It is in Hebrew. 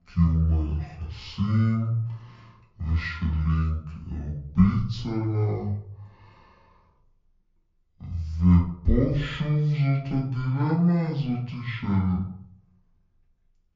קיום היחסים, ושלינק הרביץ לה. ופה שוב זאת הדילמה הזאתי של